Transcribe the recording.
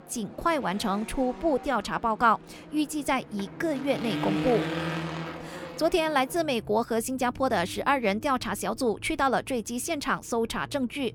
尽快完成初步调查报告，预计在一个月内公布。昨天，来自美国和新加坡的十二人调查小组去到了坠机现场搜查证据